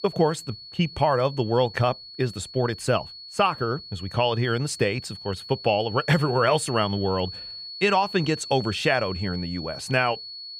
of course, the key part of the World Cup is the sport itself. Soccer, as we call it here in the states, of course, football everywhere else around the world. It often gets overshadowed here in the U.S. Now,